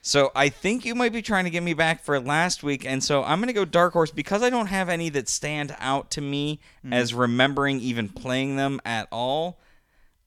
so i think you might be trying to get me back for last week and so i'm gonna go dark horse because i don't have any that stand out to me mm-hmm. as remembering even playing them at all